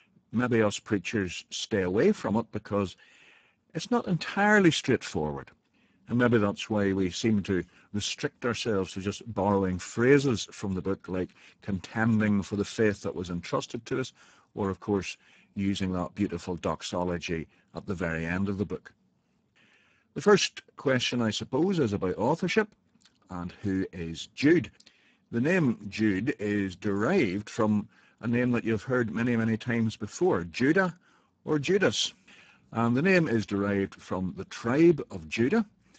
Maybe us preachers stay away from it because it's not entirely straightforward. And maybe that's why we seem to restrict ourselves to just borrowing phrases from the book, like contending for the faith that was entrusted to us, or of course using that beautiful doxology at the very end of the book. The first question, I suppose, is about authorship. And who is Jude? The name Jude is derived from a name that you've heard many, many times before, Judah or Judas. And the name is derived from the tribe of Judah,